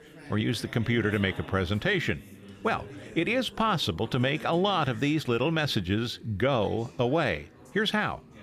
or use the computer to make a presentation. Well, it is possible to make a lot of these little messages go away. Here's how.